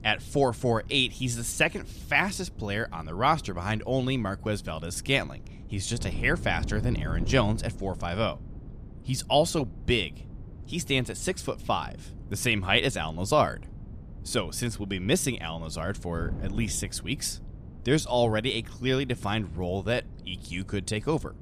At four four eight, he's the second fastest player on the roster behind only Marquez Valdez Scantling. He's just a hair faster than Aaron Jones at four five oh. He's also big. He stands at six foot five, the same height as Alan Lazard. So since we'll be missing Alan Lazard for at least six weeks. There's already a clearly defined role that EQ could take over.